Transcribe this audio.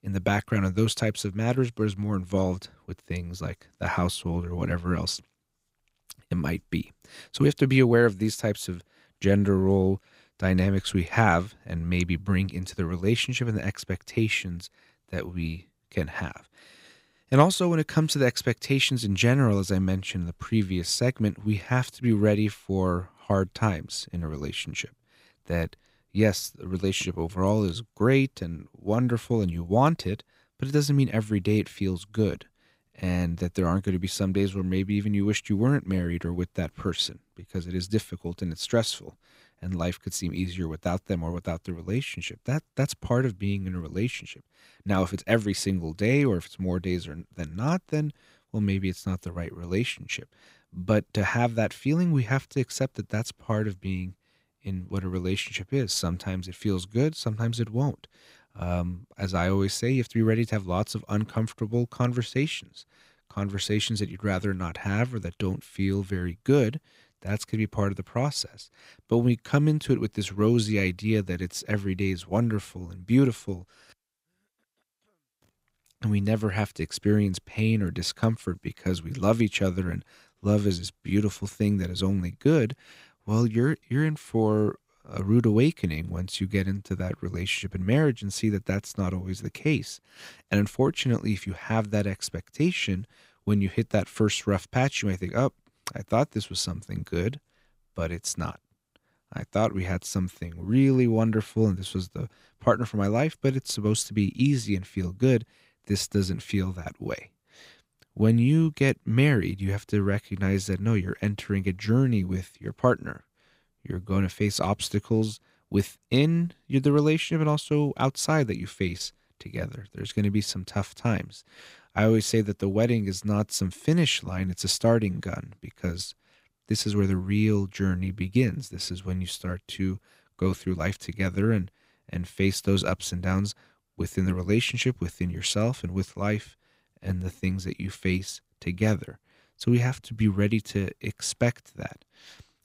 in the background of those types of matters, but is more involved with things like the household or whatever else it might be. So we have to be aware of these types of gender role. Dynamics we have, and maybe bring into the relationship and the expectations that we can have. And also, when it comes to the expectations in general, as I mentioned in the previous segment, we have to be ready for hard times in a relationship. That, yes, the relationship overall is great and wonderful and you want it, but it doesn't mean every day it feels good. And that there aren't going to be some days where maybe even you wished you weren't married or with that person because it is difficult and it's stressful. And life could seem easier without them or without the relationship. That That's part of being in a relationship. Now, if it's every single day or if it's more days than not, then, well, maybe it's not the right relationship. But to have that feeling, we have to accept that that's part of being in what a relationship is. Sometimes it feels good, sometimes it won't. Um, as I always say, you have to be ready to have lots of uncomfortable conversations, conversations that you'd rather not have or that don't feel very good. That's going to be part of the process. But when we come into it with this rosy idea that it's every day is wonderful and beautiful, and we never have to experience pain or discomfort because we love each other and love is this beautiful thing that is only good, well, you're you're in for a rude awakening once you get into that relationship and marriage and see that that's not always the case. And unfortunately, if you have that expectation, when you hit that first rough patch, you might think, oh, I thought this was something good, but it's not. I thought we had something really wonderful and this was the partner for my life, but it's supposed to be easy and feel good. This doesn't feel that way. When you get married, you have to recognize that no, you're entering a journey with your partner. You're going to face obstacles within the relationship and also outside that you face together. There's going to be some tough times i always say that the wedding is not some finish line it's a starting gun because this is where the real journey begins this is when you start to go through life together and, and face those ups and downs within the relationship within yourself and with life and the things that you face together so we have to be ready to expect that